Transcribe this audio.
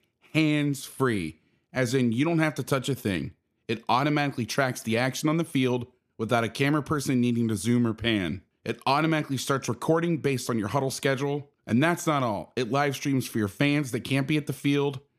hands free. As in, you don't have to touch a thing. It automatically tracks the action on the field without a camera person needing to zoom or pan. It automatically starts recording based on your Huddle schedule. And that's not all, it live streams for your fans that can't be at the field.